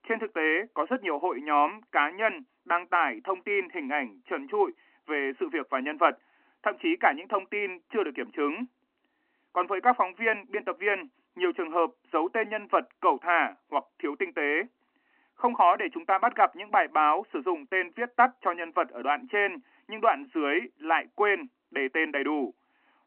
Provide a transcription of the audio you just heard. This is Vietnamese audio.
Trên thực tế, có rất nhiều hội nhóm cá nhân đăng tải thông tin hình ảnh trần trụi về sự việc và nhân vật, thậm chí cả những thông tin chưa được kiểm chứng. Còn với các phóng viên, biên tập viên, nhiều trường hợp giấu tên nhân vật cẩu thả hoặc thiếu tinh tế. Không khó để chúng ta bắt gặp những bài báo sử dụng tên viết tắt cho nhân vật ở đoạn trên, nhưng đoạn dưới lại quên để tên đầy đủ.